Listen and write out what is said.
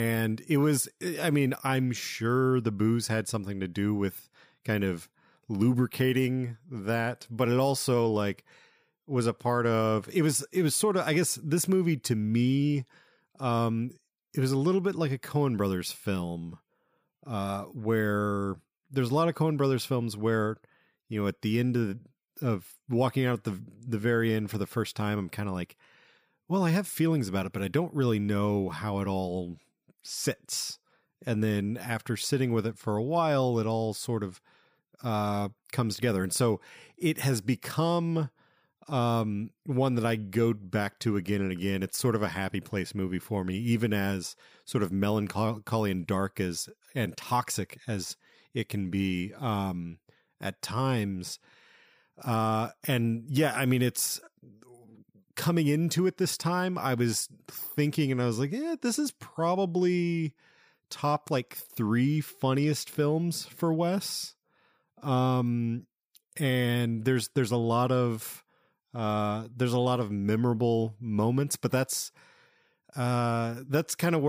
it was i mean i'm sure the booze had something to do with kind of lubricating that but it also like was a part of it was it was sort of I guess this movie to me um it was a little bit like a Cohen brothers film uh where there's a lot of Cohen brothers films where you know at the end of the, of walking out the the very end for the first time I'm kind of like well I have feelings about it but I don't really know how it all sits and then after sitting with it for a while it all sort of uh comes together. And so it has become um one that I go back to again and again. It's sort of a happy place movie for me, even as sort of melancholy and dark as and toxic as it can be um at times. Uh and yeah, I mean it's coming into it this time, I was thinking and I was like, yeah, this is probably top like three funniest films for Wes. Um and there's there's a lot of uh there's a lot of memorable moments, but that's uh that's kind of